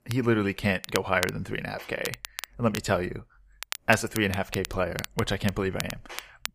he literally can't go higher than three and a half k. And let me tell you, as a three and a half k player, which I can't believe I am,